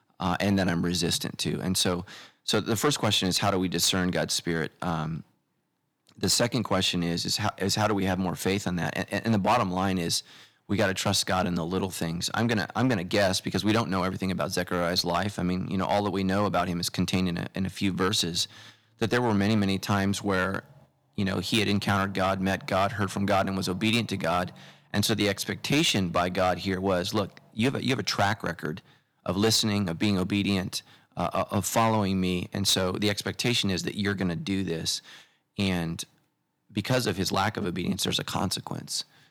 uh, and that I'm resistant to. And so, so the first question is, how do we discern God's Spirit? Um, the second question is, is how, is how do we have more faith on that? And, and the bottom line is, we got to trust God in the little things. I'm going gonna, I'm gonna to guess because we don't know everything about Zechariah's life. I mean, you know, all that we know about him is contained in a, in a few verses. That there were many, many times where, you know, he had encountered God, met God, heard from God, and was obedient to God. And so the expectation by God here was look, you have a, you have a track record of listening, of being obedient, uh, of following me. And so the expectation is that you're going to do this. And because of his lack of obedience, there's a consequence.